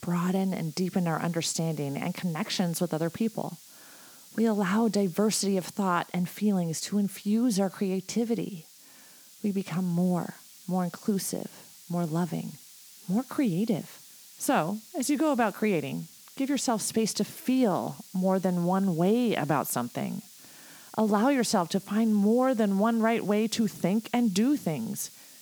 broaden and deepen our understanding and connections with other people. We allow diversity of thought and feelings to infuse our creativity. We become more. More inclusive, more loving, more creative. So, as you go about creating, give yourself space to feel more than one way about something. Allow yourself to find more than one right way to think and do things.